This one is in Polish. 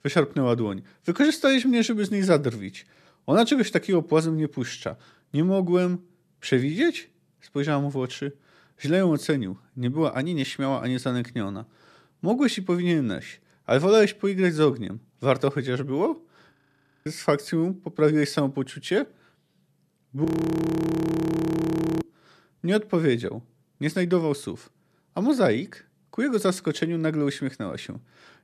Wyszarpnęła dłoń. Wykorzystałeś mnie, żeby z niej zadrwić. Ona czegoś takiego płazem nie puszcza. Nie mogłem przewidzieć? Spojrzała mu w oczy. Źle ją ocenił. Nie była ani nieśmiała, ani zanękniona. Mogłeś i powinieneś, ale wolałeś poigrać z ogniem, warto chociaż było? satysfakcję, poprawiłeś samopoczucie? Było Nie odpowiedział. Nie znajdował słów, a mozaik? Ku jego zaskoczeniu nagle uśmiechnęła się.